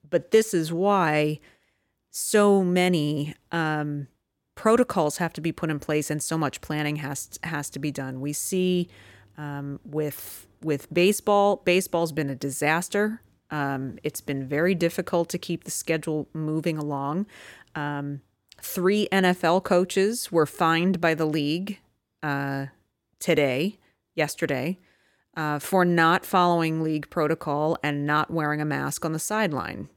but this is why. So many um, protocols have to be put in place, and so much planning has t- has to be done. We see um, with with baseball, baseball's been a disaster. Um, it's been very difficult to keep the schedule moving along. Um, three NFL coaches were fined by the league uh, today, yesterday, uh, for not following league protocol and not wearing a mask on the sideline.